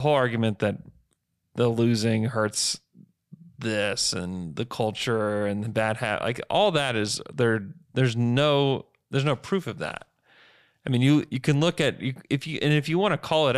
whole argument that the losing hurts this and the culture and the bad habit, like all that is there, there's no there's no proof of that. I mean, you you can look at if you and if you want to call it